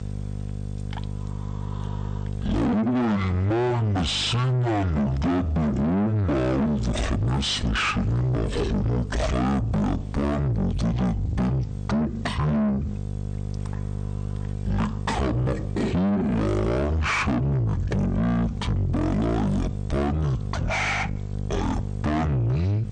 לאור האימה, אימא סינה, נולדה ברומא, ובחמש עשרה השנים האחרונות חיה ביפן ועובדת בין טוקיו לקמקורה, שם היא מתגוררת עם בעלה היפנית, וש... היפני,